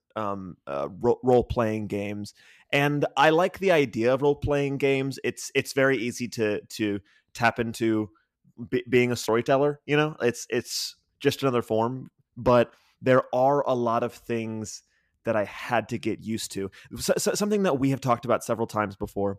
um, uh, ro- role playing games, and I like the idea of role playing games. It's it's very easy to to tap into b- being a storyteller. You know, it's it's just another form. But there are a lot of things that I had to get used to. So, so, something that we have talked about several times before,